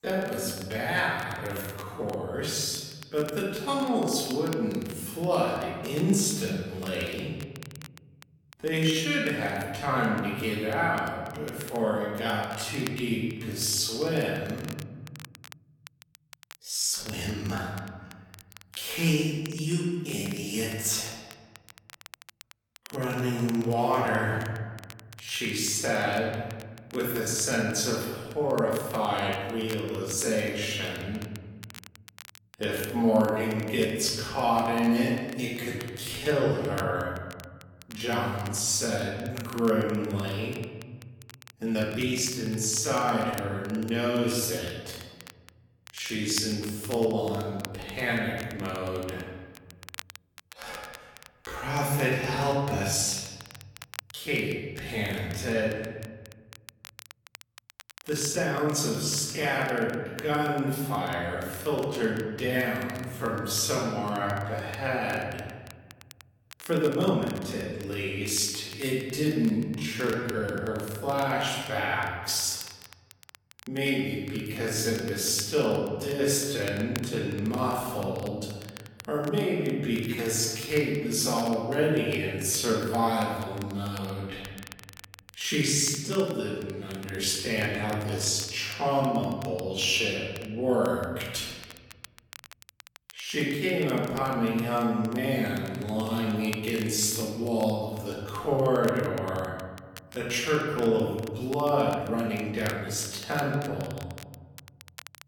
That was bad, of course, but the tunnels wouldn't flood instantly. They should have time to get out before it got too deep to swim. Swim, Kate, you idiot. Running water, she said, with a sense of horrified realization. If Morgan gets caught in it, it could kill her," John said grimly, "and the beast inside her knows it. She's in full-on panic mode." "Prophet, help us!" Kate panted. The sounds of scattered gunfire filtered down from somewhere up ahead. For the moment, at least, it didn't trigger her flashbacks. Maybe because it was still distant and muffled, or maybe because Kate was already in survival mode. She still didn't understand how this trauma bullshit worked. She came upon a young man lying against the wall of the corridor, a trickle of blood running down his temple.